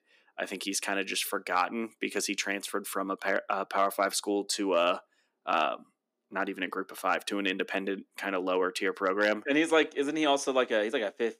I think he's kind of just forgotten because he transferred from a, par- a power five school to a um, not even a group of five to an independent kind of lower tier program. And he's like, isn't he also like a he's like a fifth